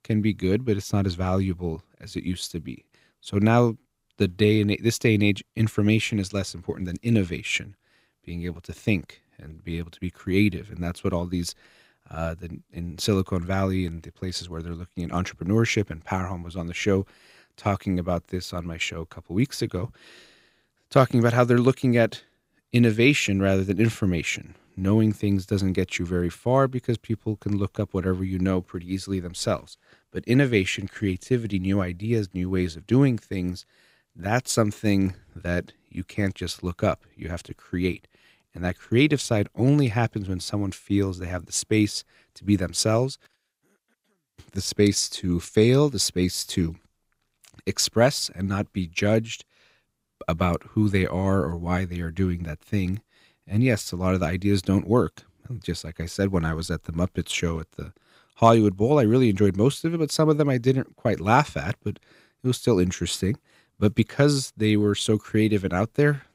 can be good, but it's not as valuable as it used to be. So now, the day and this day and in age, information is less important than innovation. Being able to think and be able to be creative, and that's what all these uh, the, in Silicon Valley and the places where they're looking at entrepreneurship. And home was on the show talking about this on my show a couple of weeks ago, talking about how they're looking at innovation rather than information. Knowing things doesn't get you very far because people can look up whatever you know pretty easily themselves. But innovation, creativity, new ideas, new ways of doing things that's something that you can't just look up. You have to create. And that creative side only happens when someone feels they have the space to be themselves, the space to fail, the space to express and not be judged about who they are or why they are doing that thing. And yes, a lot of the ideas don't work. And just like I said, when I was at the Muppets show at the Hollywood Bowl, I really enjoyed most of it, but some of them I didn't quite laugh at, but it was still interesting. But because they were so creative and out there,